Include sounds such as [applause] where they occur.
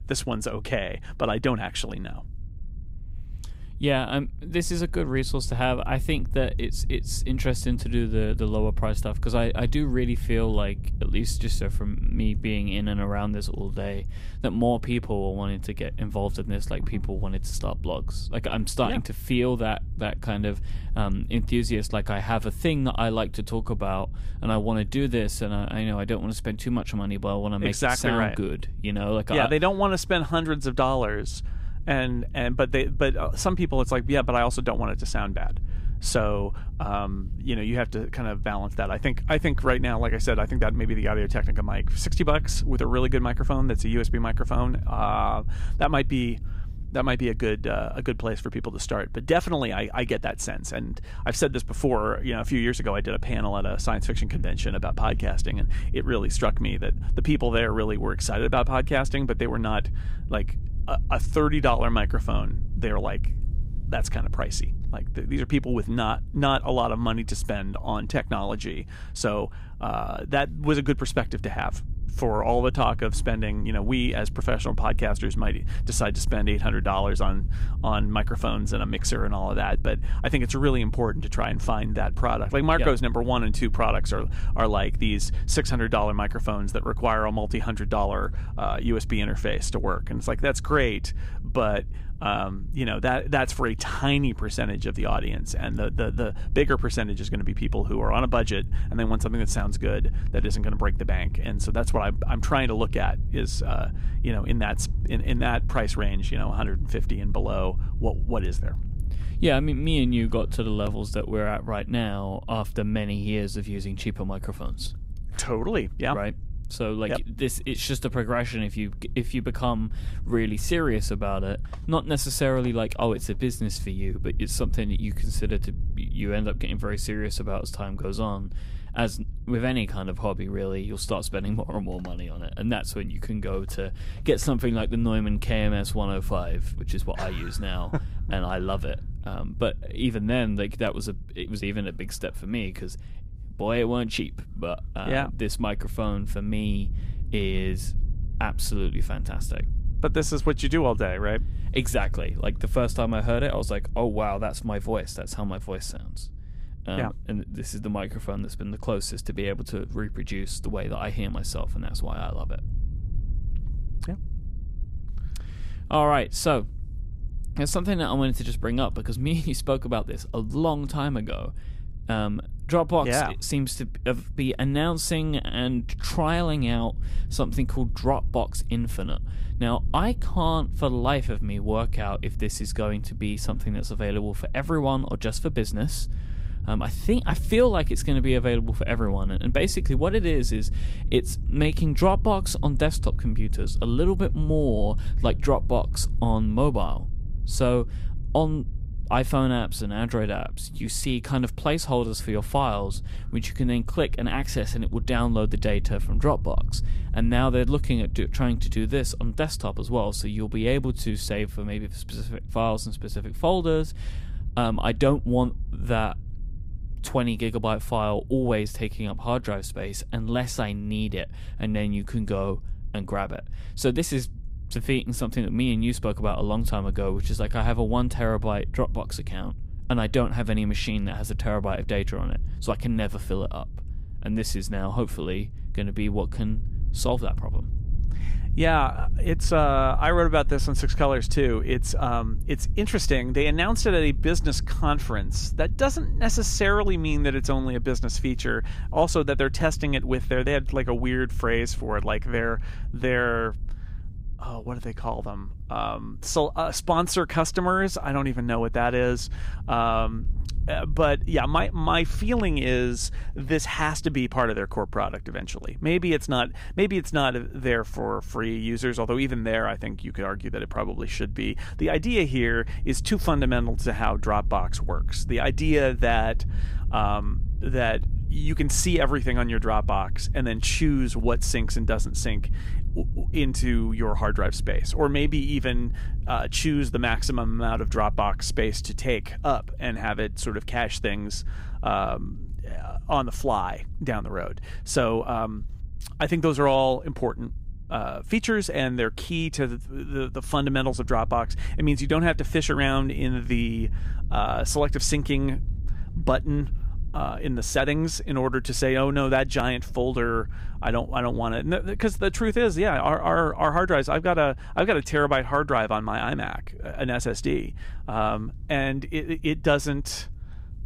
this one's okay, but I don't actually know. Yeah, um, this is a good resource to have. I think that it's it's interesting to do the, the lower price stuff because I, I do really feel like at least just so from me being in and around this all day that more people were wanting to get involved in this. Like mm-hmm. people wanted to start blogs. Like I'm starting yeah. to feel that that kind of um, enthusiast. Like I have a thing that I like to talk about and I want to do this. And I, I know I don't want to spend too much money, but I want exactly to make it sound right. good. You know, like yeah, I, they don't want to spend hundreds of dollars. And and but they but some people it's like yeah but I also don't want it to sound bad so um you know you have to kind of balance that I think I think right now like I said I think that maybe the Audio Technica mic sixty bucks with a really good microphone that's a USB microphone uh that might be that might be a good uh, a good place for people to start but definitely I I get that sense and I've said this before you know a few years ago I did a panel at a science fiction convention about podcasting and it really struck me that the people there really were excited about podcasting but they were not like a $30 microphone they're like that's kind of pricey like th- these are people with not not a lot of money to spend on technology so uh, that was a good perspective to have for all the talk of spending, you know, we as professional podcasters might decide to spend eight hundred dollars on on microphones and a mixer and all of that. But I think it's really important to try and find that product. Like Marco's yeah. number one and two products are are like these six hundred dollar microphones that require a multi hundred dollar uh, USB interface to work. And it's like that's great, but. Um, you know, that, that's for a tiny percentage of the audience and the, the, the bigger percentage is going to be people who are on a budget and they want something that sounds good, that isn't going to break the bank. And so that's what I'm, I'm trying to look at is, uh, you know, in that, in, in that price range, you know, 150 and below what, what is there? Yeah. I mean, me and you got to the levels that we're at right now after many years of using cheaper microphones. Totally. Yeah. Right so like yep. this it's just a progression if you if you become really serious about it not necessarily like oh it's a business for you but it's something that you consider to you end up getting very serious about as time goes on as with any kind of hobby really you'll start spending more and more money on it and that's when you can go to get something like the Neumann KMS 105 which is what I use now [laughs] and I love it um but even then like that was a it was even a big step for me cuz Boy, it weren't cheap, but um, yeah, this microphone for me is absolutely fantastic. But this is what you do all day, right? Exactly. Like the first time I heard it, I was like, "Oh wow, that's my voice. That's how my voice sounds." Um, yeah. And this is the microphone that's been the closest to be able to reproduce the way that I hear myself, and that's why I love it. Yeah. All right. So, it's something that I wanted to just bring up because me and you spoke about this a long time ago. Um, Dropbox yeah. it seems to be announcing and trialing out something called Dropbox Infinite. Now, I can't for the life of me work out if this is going to be something that's available for everyone or just for business. Um, I think I feel like it's going to be available for everyone, and basically, what it is is it's making Dropbox on desktop computers a little bit more like Dropbox on mobile. So, on iPhone apps and Android apps, you see kind of placeholders for your files, which you can then click and access, and it will download the data from Dropbox. And now they're looking at do, trying to do this on desktop as well. So you'll be able to save for maybe for specific files and specific folders. Um, I don't want that 20 gigabyte file always taking up hard drive space unless I need it. And then you can go and grab it. So this is. Defeating something that me and you spoke about a long time ago, which is like I have a one terabyte Dropbox account and I don't have any machine that has a terabyte of data on it. So I can never fill it up. And this is now hopefully going to be what can solve that problem. Yeah, it's uh I wrote about this on Six Colors too. It's um it's interesting. They announced it at a business conference. That doesn't necessarily mean that it's only a business feature. Also that they're testing it with their they had like a weird phrase for it, like their their oh what do they call them um so, uh, sponsor customers i don't even know what that is um, but yeah my my feeling is this has to be part of their core product eventually maybe it's not maybe it's not there for free users although even there i think you could argue that it probably should be the idea here is too fundamental to how dropbox works the idea that um, that you can see everything on your dropbox and then choose what syncs and doesn't sync into your hard drive space, or maybe even uh, choose the maximum amount of Dropbox space to take up and have it sort of cache things um, on the fly down the road. So um, I think those are all important uh, features and they're key to the, the, the fundamentals of Dropbox. It means you don't have to fish around in the uh, selective syncing button. Uh, in the settings in order to say oh no that giant folder i don't i don't want it because th- the truth is yeah our, our our hard drives i've got a i've got a terabyte hard drive on my imac an ssd um and it it doesn't